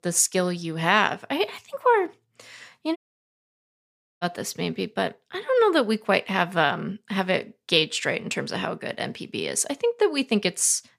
the skill you have, I, I think we're you know about this maybe but i don't know that we quite have um have it gauged right in terms of how good mpb is i think that we think it's